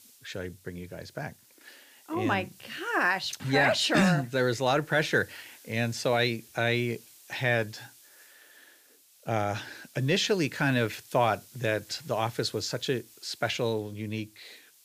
should I bring you guys back?" Oh and my gosh! Pressure. Yeah, there was a lot of pressure, and so I I had uh, initially kind of thought that the office was such a special, unique